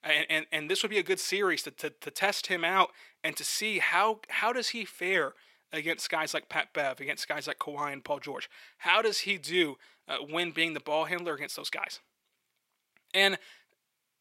and, and and this would be a good series to, to, to test him out and to see how how does he fare. Against guys like Pat Bev, against guys like Kawhi and Paul George. How does he do uh, when being the ball handler against those guys? And